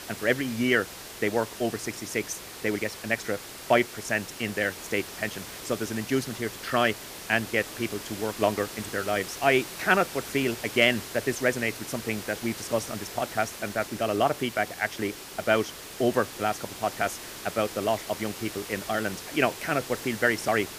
And for every year, they work over 66, they will get an extra 5% in their state pension. So there's an inducement here to try and get people to work longer into their lives. I cannot but feel, again, that this resonates with something that we've discussed on this podcast and that we got a lot of feedback actually about over the last couple of podcasts. About the lot of young people in Ireland, you know, cannot but feel very sorry